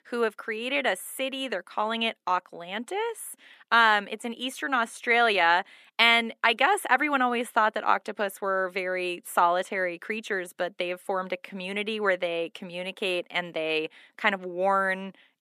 who have created a city they're calling it Oklantis. Um, it's in eastern Australia. And I guess everyone always thought that octopus were very solitary creatures, but they have formed a community where they communicate and they kind of warn